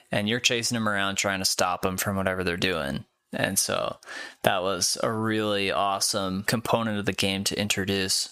and you're chasing him around trying to stop them from whatever they're doing. And so that was a really awesome component of the game to introduce